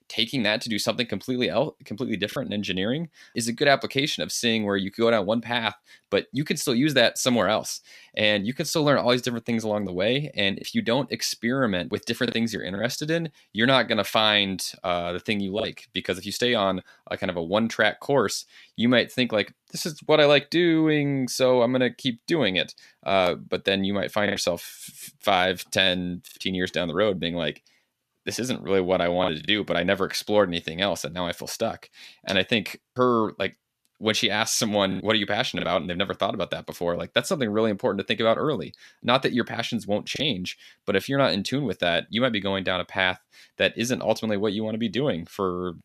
taking that to do something completely out el- completely different in engineering is a good application of seeing where you could go down one path but you can still use that somewhere else and you can still learn all these different things along the way and if you don't experiment with different things you're interested in you're not going to find uh, the thing you like because if you stay on a kind of a one-track course you might think like this is what i like doing so i'm going to keep doing it uh, but then you might find yourself f- 5 10 15 years down the road being like this isn't really what i wanted to do but i never explored anything else and now i feel stuck and i think her like when she asks someone what are you passionate about and they've never thought about that before like that's something really important to think about early not that your passions won't change but if you're not in tune with that you might be going down a path that isn't ultimately what you want to be doing for